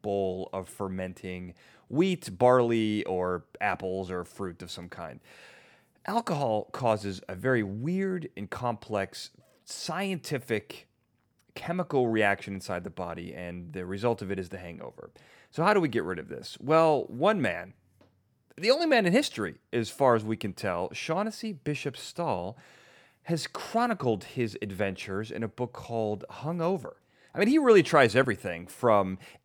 bowl of fermenting wheat, barley, or apples or fruit of some kind. Alcohol causes a very weird and complex scientific chemical reaction inside the body, and the result of it is the hangover. So how do we get rid of this? Well, one man, the only man in history, as far as we can tell, Shaughnessy Bishop Stahl has chronicled his adventures in a book called Hungover. I mean, he really tries everything, from